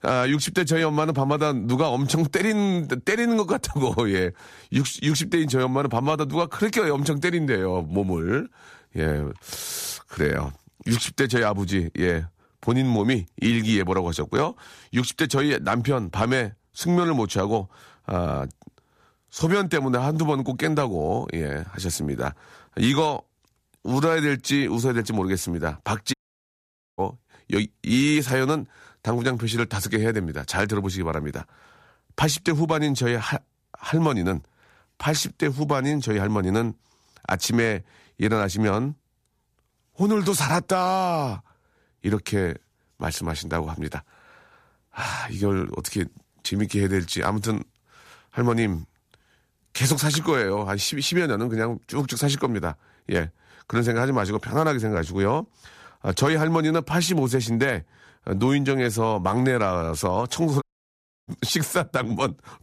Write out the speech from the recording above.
아, 60대 저희 엄마는 밤마다 누가 엄청 때리는 때리는 것 같다고. 예, 60, 60대인 저희 엄마는 밤마다 누가 그렇게 엄청 때린대요 몸을. 예, 그래요. 60대 저희 아버지, 예, 본인 몸이 일기예보라고 하셨고요. 60대 저희 남편 밤에 숙면을 못 취하고, 아 소변 때문에 한두번꼭깬다고예 하셨습니다. 이거 울어야 될지 웃어야 될지 모르겠습니다. 박지혜님 사연인데요. 여기, 이 사연은. 당구장 표시를 다섯 개 해야 됩니다. 잘 들어보시기 바랍니다. 80대 후반인 저희 하, 할머니는 80대 후반인 저희 할머니는 아침에 일어나시면 "오늘도 살았다" 이렇게 말씀하신다고 합니다. 하, 이걸 어떻게 재밌게 해야 될지 아무튼 할머님 계속 사실 거예요. 한 10, 10여 년은 그냥 쭉쭉 사실 겁니다. 예 그런 생각하지 마시고 편안하게 생각하시고요. 저희 할머니는 85세신데 노인정에서 막내라서 청소랑 식사 당번,